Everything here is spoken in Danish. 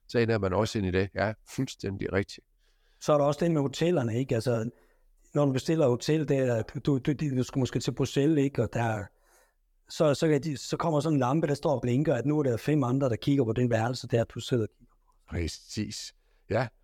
Så ender man også ind i det. Ja, fuldstændig rigtigt. Så er der også det med hotellerne, ikke? Altså, når du bestiller hotel, der du, du, du skal måske til Bruxelles, ikke? Og der, så så, så, så, kommer sådan en lampe, der står og blinker, at nu er der fem andre, der kigger på den værelse, der du sidder og kigger på. Præcis. Ja,